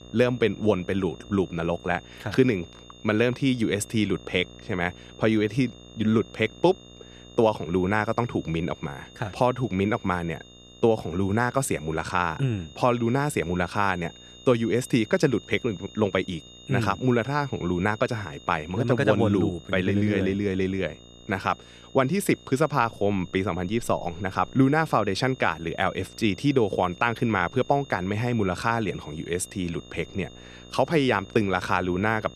ริ่มเป็นวนเป็นหลุดลูปนรกแล้วคือ1มันเริ่มที่ UST หลุดเพกใช่ไหมพอ UST หลุดเพกปุ๊บต ัวของลูน่าก็ต้องถูกมินต์ออกมาพอถูกมินต์ออกมาเนี่ยตัวของลูน่าก็เสียมูลค่าพอลูน่าเสียมูลค่าเนี่ยตัว UST ก็จะหลุดเพกลงไปอีกนะครับมูลค่าของลูน่าก็จะหายไปมันก็จะวนลูปไปเรื่อยเรื่อยเืยเื่วันที่10พฤษภาคมปี2022นะครับลูน่าเดชันการ์หรือ LFG ที่โดควอนตั้งขึ้นมาเพื่อป้องกันไม่ให้มูลค่าเหรียญของ UST หลุดเพกเนี่ยเขาพยายามตึงราคาลูน่ากับ